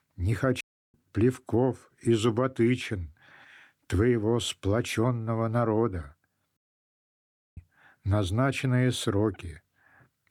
Не хочу плевков и зуботычен Твоего сплоченного народа. Отодвинь! Назначенные сроки.